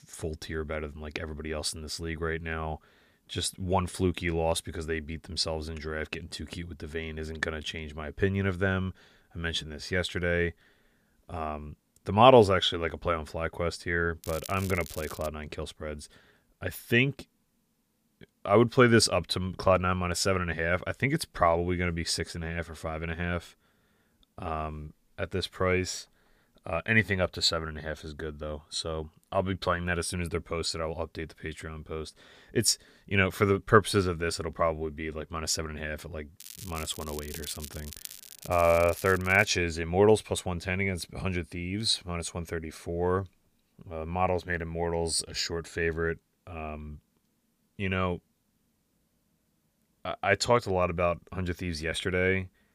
full tier better than like everybody else in this league right now. Just one fluky loss because they beat themselves in draft. Getting too cute with the vein isn't gonna change my opinion of them. I mentioned this yesterday. Um, the model's actually like a play on fly quest here, but I'm gonna play Cloud 9 kill spreads. I think. I would play this up to Cloud9 minus 7.5. I think it's probably going to be 6.5 or 5.5 um, at this price. Uh, anything up to 7.5 is good, though. So I'll be playing that as soon as they're posted. I will update the Patreon post. It's, you know, for the purposes of this, it'll probably be like minus 7.5 at like minus 108 or something. Uh, third match is Immortals plus 110 against 100 Thieves minus 134. Uh, models made Immortals a short favorite. Um, you know, i talked a lot about 100 thieves yesterday